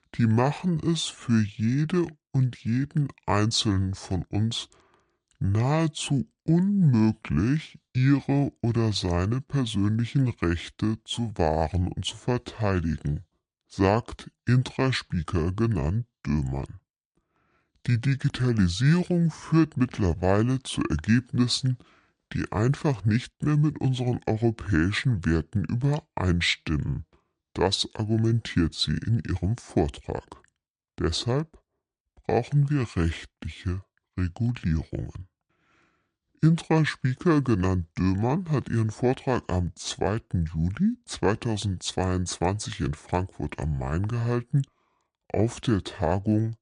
die machen es für jede und jeden Einzelnen von uns nahezu unmöglich, ihre oder seine persönlichen Rechte zu wahren und zu verteidigen, sagt intra genannt Dömann. Die Digitalisierung führt mittlerweile zu Ergebnissen, die einfach nicht mehr mit unseren europäischen Werten übereinstimmen. Das argumentiert sie in ihrem Vortrag. Deshalb brauchen wir rechtliche Regulierungen. Intra Spieker, genannt Dömann hat ihren Vortrag am 2. Juli 2022 in Frankfurt am Main gehalten, auf der Tagung